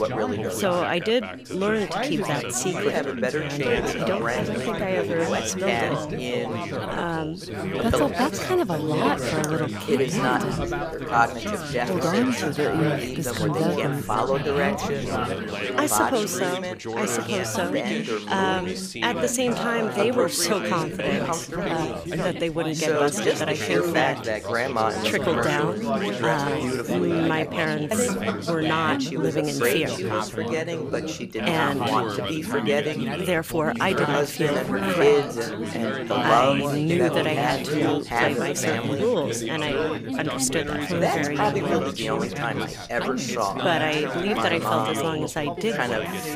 So I did learn to keep that secret, and uh, I don't. I don't think I ever spilled it. Um, that's, a, that's kind of a lot for a little kid to have to hold on to that you know if this comes out then my parents are going to maybe go away i suppose so i suppose so um, at the same time they were so confident uh, that they wouldn't get busted that i think that trickled down uh, my parents were not living in fear and therefore i didn't feel threatened I knew that I had to play by certain rules, and I understood that from a very young age. But I believe that I felt as long as I did that,